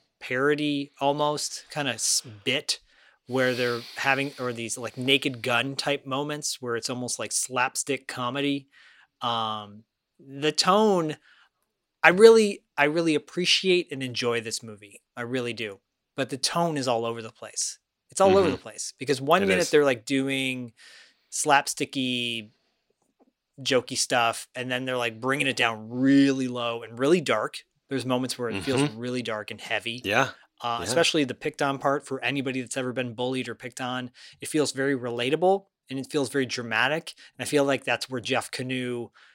parody almost kind of bit where they're having or these like Naked Gun type moments where it's almost like slapstick comedy. Um, the tone, I really I really appreciate and enjoy this movie. I really do. But the tone is all over the place. It's all mm-hmm. over the place because one it minute is. they're like doing slapsticky, jokey stuff, and then they're like bringing it down really low and really dark. There's moments where it mm-hmm. feels really dark and heavy. Yeah. Uh, yeah. Especially the picked on part for anybody that's ever been bullied or picked on. It feels very relatable and it feels very dramatic. And I feel like that's where Jeff Canoe